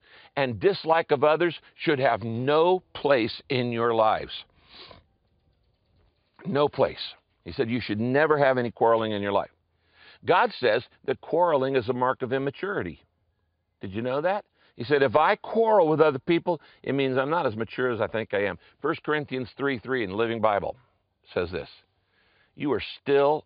and dislike of others should have no place in your lives. No place. He said, you should never have any quarreling in your life. God says that quarreling is a mark of immaturity. Did you know that? He said, if I quarrel with other people, it means I'm not as mature as I think I am. First Corinthians 3.3 in Living Bible says this. You are still